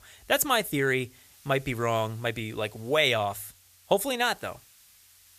That's my theory. Might be wrong. Might be like way off. Hopefully not though.